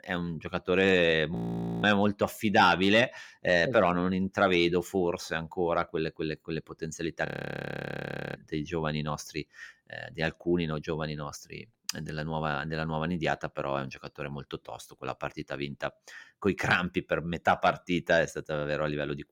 è un giocatore mo- me molto affidabile, eh, però non intravedo forse ancora quelle, quelle, quelle potenzialità dei, dei giovani nostri, eh, di alcuni no, giovani nostri. Della nuova, della nuova nidiata però è un giocatore molto tosto quella partita vinta con i crampi per metà partita è stata davvero a livello di